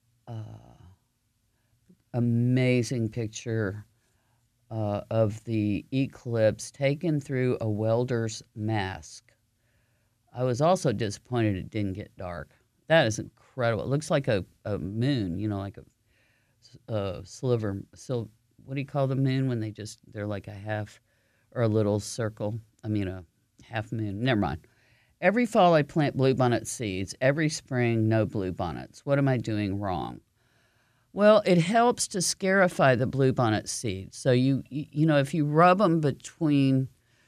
amazing picture. Uh, of the eclipse taken through a welder's mask. I was also disappointed it didn't get dark. That is incredible. It looks like a, a moon, you know, like a, a sliver So, sil- what do you call the moon when they just, they're like a half or a little circle? I mean, a half moon. Never mind. Every fall I plant bluebonnet seeds. Every spring, no bluebonnets. What am I doing wrong? Well, it helps to scarify the bluebonnet seeds. So, you, you know, if you rub them between